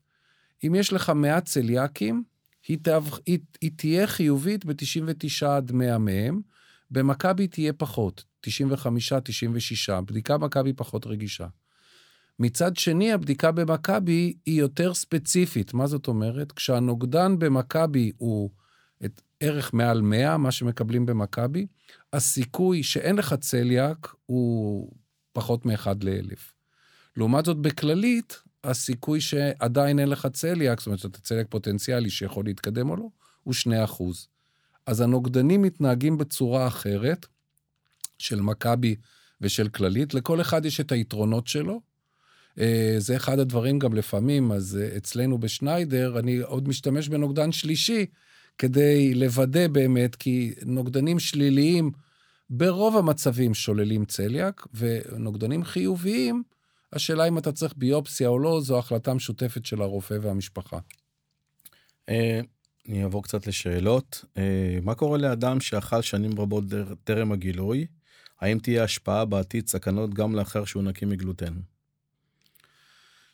אם יש לך מעט צליאקים, היא, תאב, היא, היא תהיה חיובית ב-99 עד 100 מהם, במכבי תהיה פחות, 95-96, בדיקה מכבי פחות רגישה. מצד שני, הבדיקה במכבי היא יותר ספציפית, מה זאת אומרת? כשהנוגדן במכבי הוא את ערך מעל 100, 100, מה שמקבלים במכבי, הסיכוי שאין לך צליאק הוא פחות מאחד לאלף. לעומת זאת, בכללית, הסיכוי שעדיין אין לך צליאק, זאת אומרת, אתה צליאק פוטנציאלי שיכול להתקדם או לא, הוא 2%. אחוז. אז הנוגדנים מתנהגים בצורה אחרת, של מכבי ושל כללית, לכל אחד יש את היתרונות שלו. זה אחד הדברים גם לפעמים, אז אצלנו בשניידר, אני עוד משתמש בנוגדן שלישי, כדי לוודא באמת, כי נוגדנים שליליים, ברוב המצבים שוללים צליאק, ונוגדנים חיוביים, השאלה אם אתה צריך ביופסיה או לא, זו החלטה משותפת של הרופא והמשפחה. אני אעבור קצת לשאלות. מה קורה לאדם שאכל שנים רבות טרם הגילוי? האם תהיה השפעה בעתיד סכנות גם לאחר שהוא נקי מגלוטן?